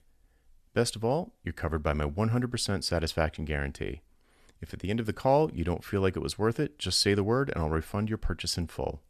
Best of all, you're covered by my 100% satisfaction guarantee. If at the end of the call you don't feel like it was worth it, just say the word and I'll refund your purchase in full.